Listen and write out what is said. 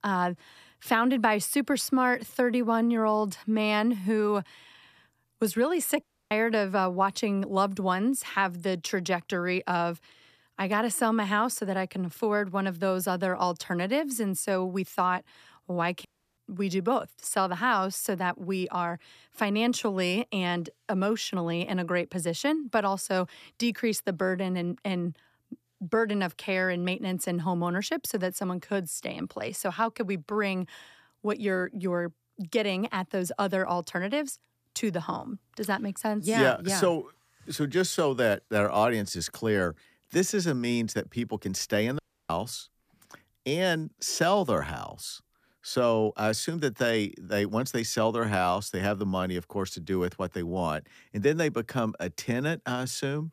uh, founded by a super smart 31-year-old man who was really sick tired of uh, watching loved ones have the trajectory of i gotta sell my house so that i can afford one of those other alternatives and so we thought well, why can't we do both sell the house so that we are financially and emotionally in a great position but also decrease the burden and, and burden of care and maintenance and home ownership so that someone could stay in place so how could we bring what you're, you're getting at those other alternatives to the home does that make sense yeah yeah, yeah. So, so just so that, that our audience is clear this is a means that people can stay in their house and sell their house. So I assume that they, they once they sell their house, they have the money of course to do with what they want and then they become a tenant, I assume.